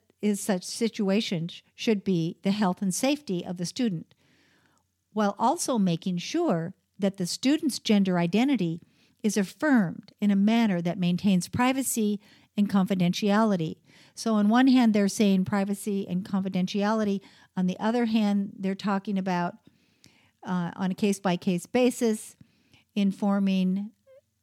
is such situations should be the health and safety of the student, while also making sure that the student's gender identity is affirmed in a manner that maintains privacy and confidentiality. So, on one hand, they're saying privacy and confidentiality, on the other hand, they're talking about uh, on a case by case basis, informing